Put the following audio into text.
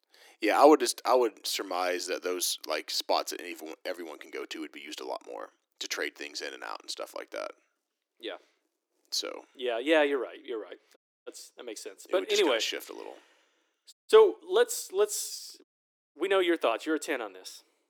Yeah, I would just I would surmise that those like spots that anyone, everyone can go to would be used a lot more to trade things in and out and stuff like that. Yeah. So. Yeah, yeah, you're right. You're right. That's that makes sense. But it would just anyway, shift a little. So let's let's we know your thoughts. You're a ten on this.